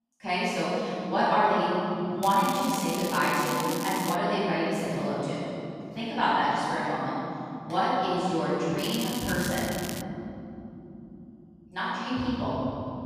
okay so what are they wanting to say goodbye to and what are they ready to say hello to think about that just for a moment what is your dream person not dream people